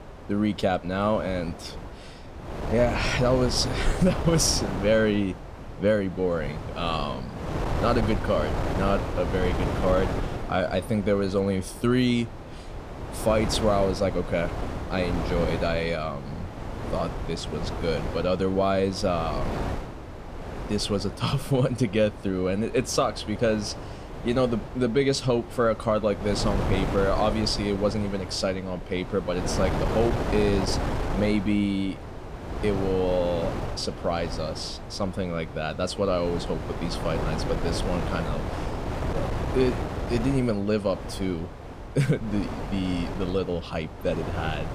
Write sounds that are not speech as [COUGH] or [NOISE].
the recap now and yeah, that was that was very very boring. Um not a good card, not a very good card. I I think there was only three fights where I was like, okay, I enjoyed I um, thought this was good but otherwise um, this was a tough one to get through and it, it sucks because you know the the biggest hope for a card like this on paper obviously it wasn't even exciting on paper but it's like the hope is maybe it will surprise us something like that that's what I always hope with these fight nights but this one kind of it, it didn't even live up to [LAUGHS] the the the little hype that it had